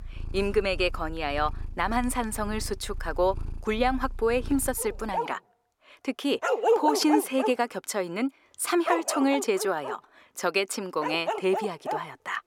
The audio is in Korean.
임금에게 건의하여 남한산성을 수축하고 군량 확보에 힘썼을 뿐 아니라, 특히 포신 3개가 겹쳐있는 삼혈총을 제조하여 적의 침공에 대비하기도 하였다